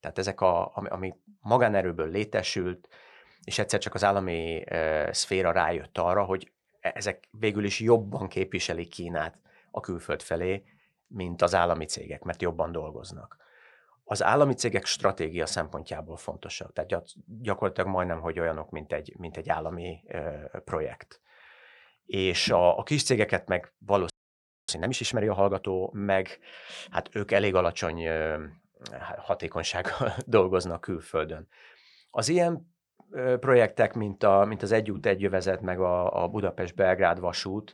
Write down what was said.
Tehát ezek, a, ami magánerőből létesült, és egyszer csak az állami szféra rájött arra, hogy ezek végül is jobban képviseli Kínát a külföld felé, mint az állami cégek, mert jobban dolgoznak. Az állami cégek stratégia szempontjából fontosak, tehát gyakorlatilag majdnem, hogy olyanok, mint egy, mint egy állami projekt. És a, a kis cégeket meg valószínűleg nem is ismeri a hallgató, meg hát ők elég alacsony hatékonysággal dolgoznak a külföldön. Az ilyen projektek, mint, a, mint az Egyút Egyövezet, meg a, a Budapest-Belgrád vasút,